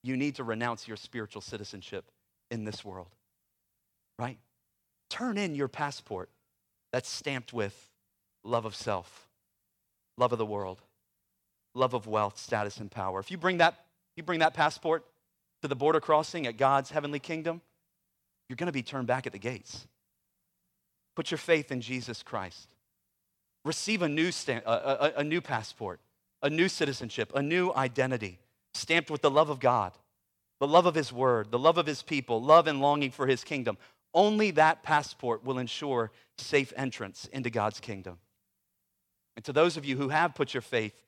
you need to renounce your spiritual citizenship in this world. Right? Turn in your passport that's stamped with love of self, love of the world, love of wealth, status and power. If you bring that you bring that passport to the border crossing at God's heavenly kingdom, you're gonna be turned back at the gates. Put your faith in Jesus Christ. Receive a new, sta- a, a, a new passport, a new citizenship, a new identity, stamped with the love of God, the love of His Word, the love of His people, love and longing for His kingdom. Only that passport will ensure safe entrance into God's kingdom. And to those of you who have put your faith